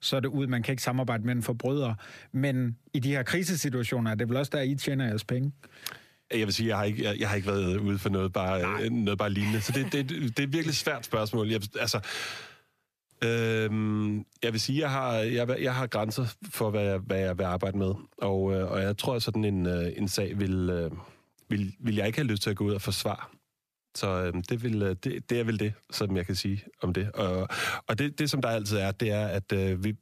så er det ud, man kan ikke samarbejde med en forbryder. Men i de her krisesituationer, er det vel også der, I tjener jeres penge? Jeg vil sige, jeg har ikke, jeg, jeg har ikke været ude for noget bare, noget bare lignende. Så det, det, det er virkelig et virkelig svært spørgsmål. Jeg, altså... Jeg vil sige, jeg at har, jeg har grænser for, hvad jeg, hvad jeg vil arbejde med. Og, og jeg tror, at sådan en, en sag vil, vil, vil jeg ikke have lyst til at gå ud og forsvare. Så det, vil, det, det er vel det, som jeg kan sige om det. Og, og det, det, som der altid er, det er, at vi,